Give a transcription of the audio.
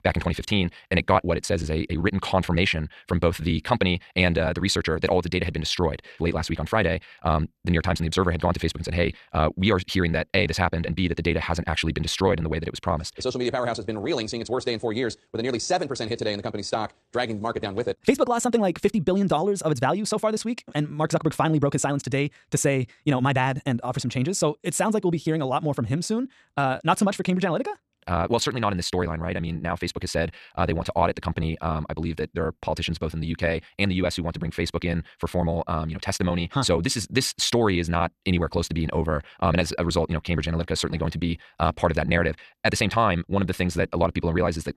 back in 2015 and it got what it says is a, a written confirmation from both the company and uh, the researcher that all of the data had been destroyed late last week on friday um, the New York Times and the Observer had gone to Facebook and said, Hey, uh, we are hearing that A, this happened, and B, that the data hasn't actually been destroyed in the way that it was promised. The social media powerhouse has been reeling, seeing its worst day in four years, with a nearly 7% hit today in the company's stock, dragging the market down with it. Facebook lost something like $50 billion of its value so far this week, and Mark Zuckerberg finally broke his silence today to say, you know, my bad, and offer some changes. So it sounds like we'll be hearing a lot more from him soon. Uh, not so much for Cambridge Analytica. Uh, well, certainly not in this storyline, right? I mean, now Facebook has said uh, they want to audit the company. Um, I believe that there are politicians both in the UK and the US who want to bring Facebook in for formal, um, you know, testimony. Huh. So this is this story is not anywhere close to being over um, and as a result you know cambridge analytica is certainly going to be uh, part of that narrative at the same time one of the things that a lot of people don't realize is that